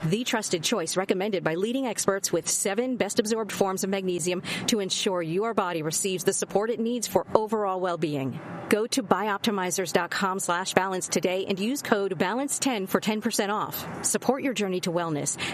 The trusted choice recommended by leading experts, with seven best-absorbed forms of magnesium to ensure your body receives the support it needs for overall well-being. Go to Biooptimizers.com slash balance today and use code Balance Ten for ten percent off. Support your journey to wellness